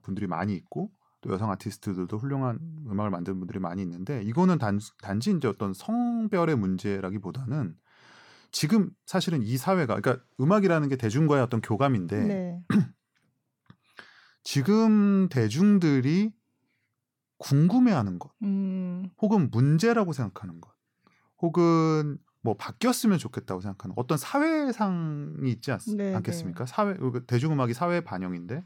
분들이 많이 있고 또 여성 아티스트들도 훌륭한 음악을 만드는 분들이 많이 있는데 이거는 단, 단지 이제 어떤 성별의 문제라기보다는 지금 사실은 이 사회가 그러니까 음악이라는 게 대중과의 어떤 교감인데 네. 지금 대중들이 궁금해하는 것 음. 혹은 문제라고 생각하는 것. 혹은, 뭐, 바뀌었으면 좋겠다고 생각하는 어떤 사회상이 있지 않겠습니까? 사회, 대중음악이 사회 반영인데.